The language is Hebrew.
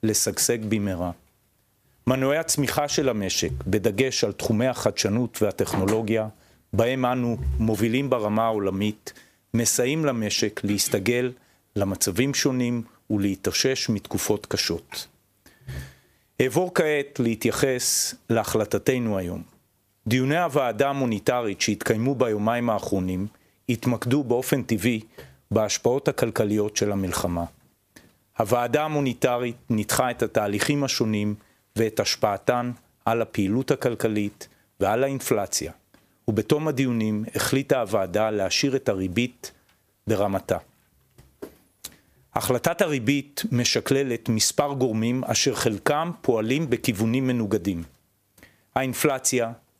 לשגשג במהרה. מנועי הצמיחה של המשק, בדגש על תחומי החדשנות והטכנולוגיה בהם אנו מובילים ברמה העולמית, מסייעים למשק להסתגל למצבים שונים ולהתאושש מתקופות קשות. אעבור כעת להתייחס להחלטתנו היום. דיוני הוועדה המוניטרית שהתקיימו ביומיים האחרונים התמקדו באופן טבעי בהשפעות הכלכליות של המלחמה. הוועדה המוניטרית ניתחה את התהליכים השונים ואת השפעתן על הפעילות הכלכלית ועל האינפלציה, ובתום הדיונים החליטה הוועדה להשאיר את הריבית ברמתה. החלטת הריבית משקללת מספר גורמים אשר חלקם פועלים בכיוונים מנוגדים. האינפלציה